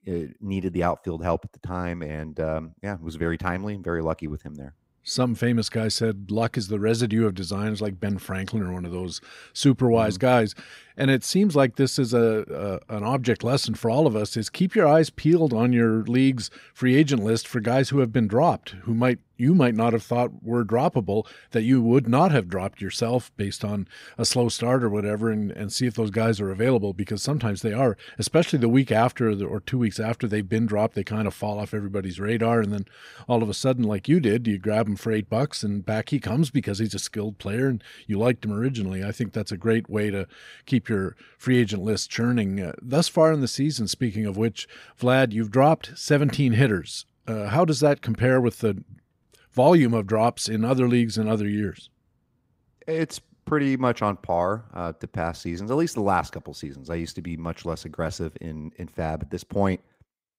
needed the outfield help at the time and um, yeah it was very timely and very lucky with him there some famous guy said luck is the residue of designs like ben franklin or one of those super wise mm-hmm. guys and it seems like this is a, a an object lesson for all of us is keep your eyes peeled on your league's free agent list for guys who have been dropped who might you might not have thought were droppable that you would not have dropped yourself based on a slow start or whatever and, and see if those guys are available because sometimes they are especially the week after the, or two weeks after they've been dropped they kind of fall off everybody's radar and then all of a sudden like you did you grab him for eight bucks and back he comes because he's a skilled player and you liked him originally i think that's a great way to keep your free agent list churning uh, thus far in the season speaking of which vlad you've dropped 17 hitters uh, how does that compare with the Volume of drops in other leagues in other years, it's pretty much on par uh, to past seasons, at least the last couple of seasons. I used to be much less aggressive in in Fab. At this point,